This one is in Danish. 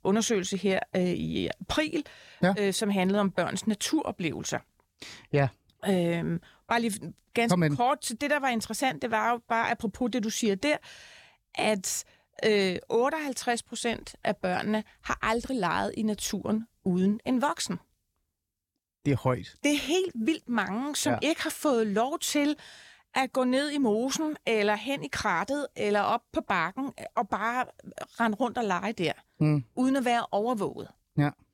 undersøgelse her øh, i april ja. øh, som handlede om børns naturoplevelser. Ja. Øhm, bare lige ganske kort. Så det, der var interessant, det var jo bare apropos det, du siger der, at øh, 58 procent af børnene har aldrig leget i naturen uden en voksen. Det er højt. Det er helt vildt mange, som ja. ikke har fået lov til at gå ned i mosen, eller hen i kratet, eller op på bakken, og bare rende rundt og lege der, mm. uden at være overvåget. Ja.